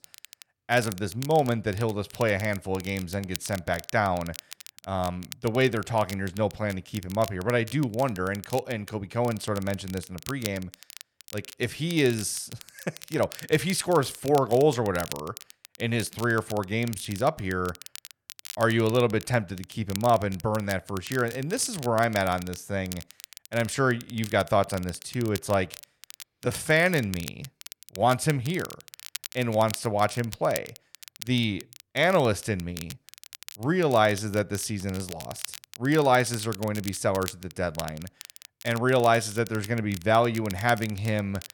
as of this moment that he'll just play a handful of games and get sent back down um, the way they're talking. There's no plan to keep him up here. But I do wonder and, Col- and Kobe Cohen sort of mentioned this in the pregame. Like if he is, you know, if he scores four goals or whatever in his three or four games, he's up here. Are you a little bit tempted to keep him up and burn that first year? And this is where I'm at on this thing. And I'm sure you've got thoughts on this too. It's like the fan in me wants him here and wants to watch him play. The analyst in me realizes that the season is lost, realizes there are going to be sellers at the deadline, and realizes that there's going to be value in having him